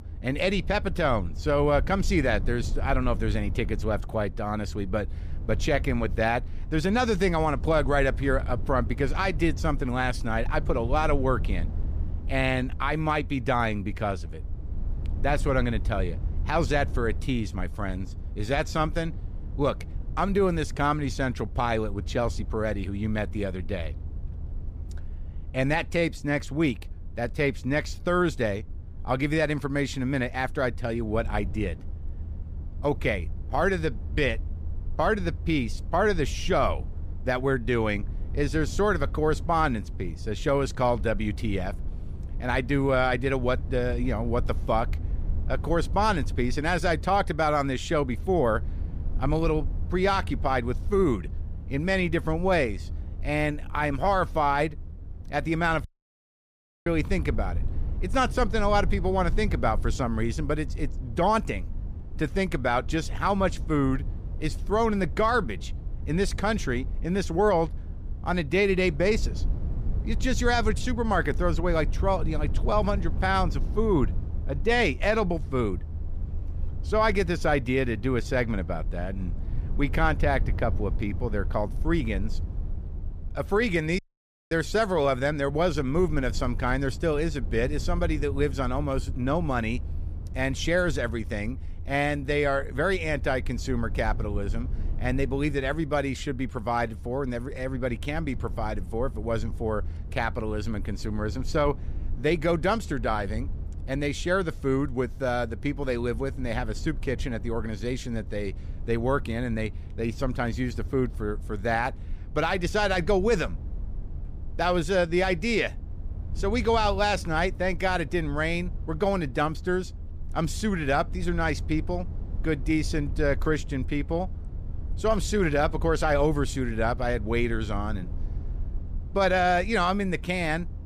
and Eddie Pepitone so uh, come see that there's I don't know if there's any tickets left quite honestly but but check in with that there's another thing I want to plug right up here up front because I did something last night I put a lot of work in and I might be dying because of it that's what I'm going to tell you. How's that for a tease, my friends? Is that something? Look, I'm doing this Comedy Central pilot with Chelsea Peretti who you met the other day. And that tapes next week. That tapes next Thursday. I'll give you that information in a minute after I tell you what I did. Okay, part of the bit, part of the piece, part of the show that we're doing is there's sort of a correspondence piece. The show is called WTF, and I do uh, I did a what the, you know, what the fuck a correspondence piece, and as I talked about on this show before, I'm a little preoccupied with food in many different ways, and I am horrified at the amount of really think about it. It's not something a lot of people want to think about for some reason, but it's it's daunting to think about just how much food is thrown in the garbage in this country, in this world, on a day-to-day basis. It's just your average supermarket throws away like you know, like 1,200 pounds of food. A day, edible food. So I get this idea to do a segment about that. And we contact a couple of people. They're called freegans. A freegan, these there's several of them. There was a movement of some kind. There still is a bit. Is somebody that lives on almost no money and shares everything. And they are very anti consumer capitalism. And they believe that everybody should be provided for and everybody can be provided for if it wasn't for capitalism and consumerism. So they go dumpster diving. And they share the food with uh, the people they live with, and they have a soup kitchen at the organization that they, they work in, and they, they sometimes use the food for, for that. But I decided I'd go with them. That was uh, the idea. So we go out last night. Thank God it didn't rain. We're going to dumpsters. I'm suited up. These are nice people, good, decent uh, Christian people. So I'm suited up. Of course, I oversuited up. I had waiters on. and But uh, you know, I'm in the can.